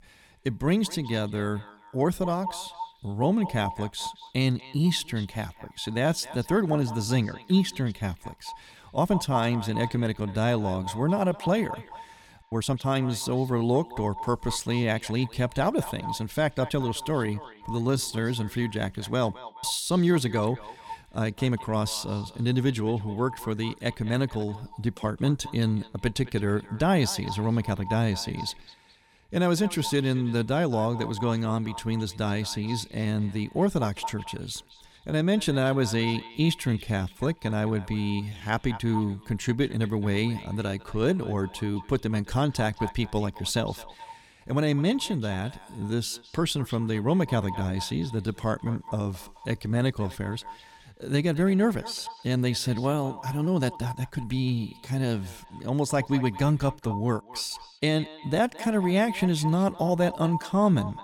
It brings together Orthodox, Roman Catholics, and Eastern Catholics. So that's the third one is the zinger Eastern Catholics. Oftentimes in ecumenical dialogues, we're not a player were sometimes overlooked or purposely actually kept out of things in fact i'll tell a little story for the listeners and for you jack as well some years ago i came across an individual who worked for the ecumenical department in a particular diocese a roman catholic diocese and i was interested in the dialogue that was going on between this diocese and the orthodox churches and i mentioned that i was a eastern catholic and i would be happy to contribute in every way that i could or to put them in contact with people like yourself and when i mentioned that this person from the roman catholic diocese the department of ecumenical affairs they got very nervous and they said well i don't know that that could be kind of almost like we would gunk up the works and that kind of reaction is not all that uncommon